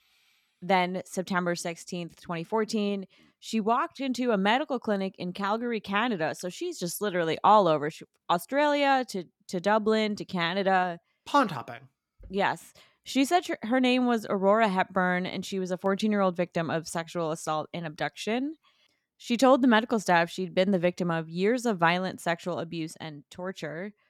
Then September 16th, 2014, she walked into a medical clinic in Calgary, Canada. So she's just literally all over she, Australia to, to Dublin, to Canada. Pond hopping. Yes. She said her, her name was Aurora Hepburn and she was a 14-year-old victim of sexual assault and abduction. She told the medical staff she'd been the victim of years of violent sexual abuse and torture.